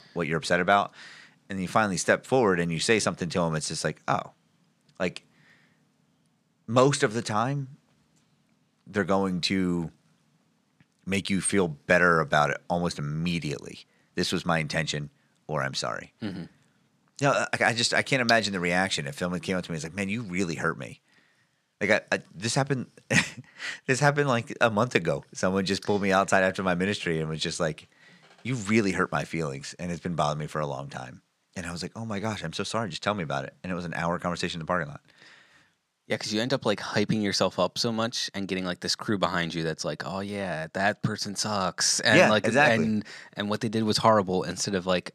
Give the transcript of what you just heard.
what you're upset about. And then you finally step forward and you say something to them. It's just like, Oh, like most of the time, they're going to make you feel better about it almost immediately this was my intention or i'm sorry mm-hmm. no i just i can't imagine the reaction if someone came up to me and was like man you really hurt me like I, I, this happened this happened like a month ago someone just pulled me outside after my ministry and was just like you really hurt my feelings and it's been bothering me for a long time and i was like oh my gosh i'm so sorry just tell me about it and it was an hour conversation in the parking lot yeah because you end up like hyping yourself up so much and getting like this crew behind you that's like oh yeah that person sucks and yeah, like exactly. and, and what they did was horrible instead of like